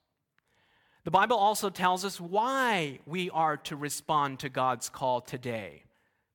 The Bible also tells us why we are to respond to God's call today.